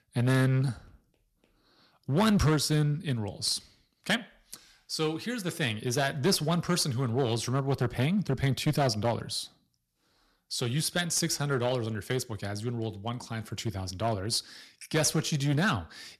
and then one person enrolls. Okay? So here's the thing: is that this one person who enrolls, remember what they're paying? They're paying two thousand dollars. So you spent six hundred dollars on your Facebook ads. You enrolled one client for two thousand dollars. Guess what you do now?